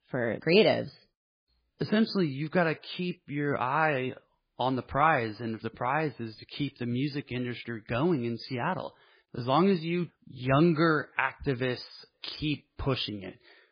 for creatives. Essentially you've got to keep your eye on the prize. And if the prize is to keep the music industry going in Seattle. As long as you younger activists keep pushing it,